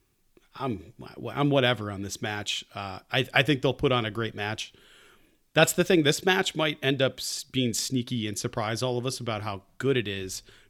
I'm I'm whatever on this match uh, I, I think they'll put on a great match. That's the thing this match might end up being sneaky and surprise all of us about how good it is